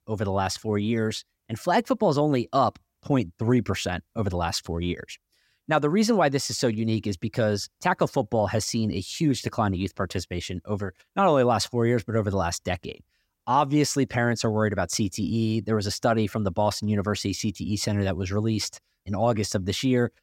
over the last four years, and flag football is only up 0.3% over the last four years. Now, the reason why this is so unique is because tackle football has seen a huge decline in youth participation over not only the last four years, but over the last decade. Obviously, parents are worried about CTE. There was a study from the Boston University CTE Center that was released in August of this year